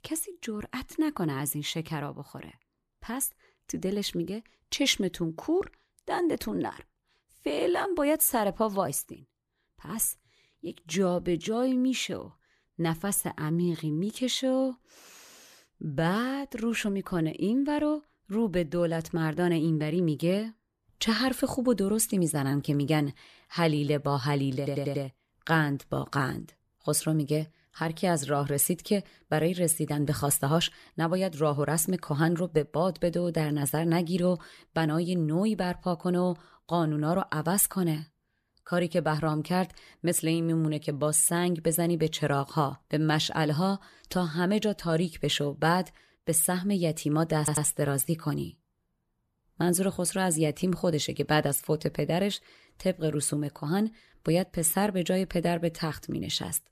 کسی جرأت نکنه از این شکرها بخوره. پس تو دلش میگه چشمتون کور دندتون نرم. فعلا باید سرپا وایستین. پس یک جا به جای میشه و نفس عمیقی میکشه و بعد روشو میکنه این و رو به دولت مردان اینوری میگه چه حرف خوب و درستی میزنن که میگن حلیله با حلیله قند با قند خسرو میگه هر کی از راه رسید که برای رسیدن به خواستهاش نباید راه و رسم کهن رو به باد بده و در نظر نگیر و بنای نوعی برپا کنه و قانونا رو عوض کنه کاری که بهرام کرد مثل این میمونه که با سنگ بزنی به چراغها به مشعلها تا همه جا تاریک بشه و بعد به سهم یتیما دست درازی کنی منظور خسرو از یتیم خودشه که بعد از فوت پدرش طبق رسوم کهن باید پسر به جای پدر به تخت می نشست.